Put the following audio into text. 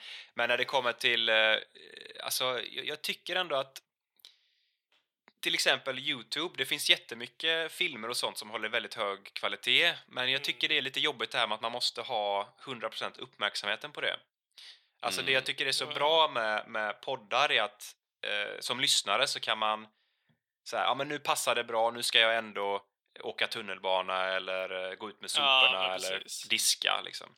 men när det kommer till, alltså jag tycker ändå att till exempel YouTube, det finns jättemycket filmer och sånt som håller väldigt hög kvalitet, men jag tycker det är lite jobbigt det här med att man måste ha 100% uppmärksamheten på det. Alltså mm. det jag tycker är så bra med, med poddar är att eh, som lyssnare så kan man, säga. ja men nu passar det bra, nu ska jag ändå åka tunnelbana eller gå ut med soporna ja, ja, eller precis. diska. Liksom.